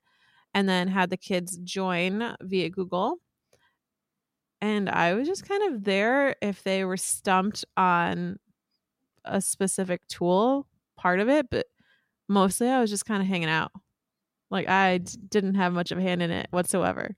and then had the kids join via google and i was just kind of there if they were stumped on a specific tool part of it but mostly i was just kind of hanging out like i d- didn't have much of a hand in it whatsoever